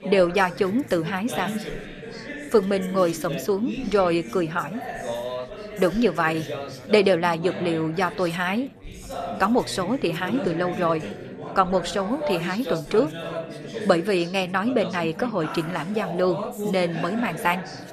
đều do chúng tự hái sao phương minh ngồi xổm xuống rồi cười hỏi đúng như vậy đây đều là dược liệu do tôi hái, có một số thì hái từ lâu rồi, còn một số thì hái tuần trước, bởi vì nghe nói bên này có hội triển lãm giao lưu nên mới mang sang.